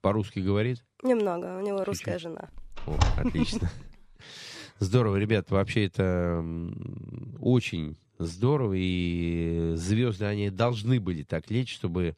По-русски говорит? Немного, у него русская Чичко. жена. О, Отлично. Здорово, ребят. вообще это очень здорово, и звезды, они должны были так лечь, чтобы